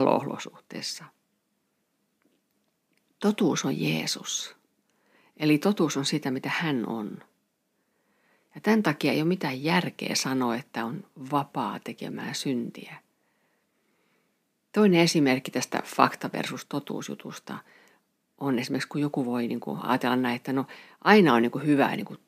Totuus on Jeesus. Eli totuus on sitä, mitä hän on. Ja tämän takia ei ole mitään järkeä sanoa, että on vapaa tekemään syntiä. Toinen esimerkki tästä fakta versus totuusjutusta on esimerkiksi, kun joku voi niinku ajatella näin, että no, aina on niinku hyvä niinku